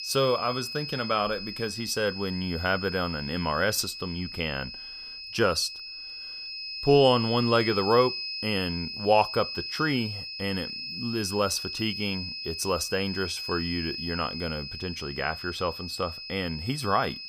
so I was thinking about it because he said when you have it on an MRS system, you can just pull on one leg of the rope and walk up the tree, and it is less fatiguing. It's less dangerous for you. To, you're not going to potentially gaff yourself and stuff. And he's right.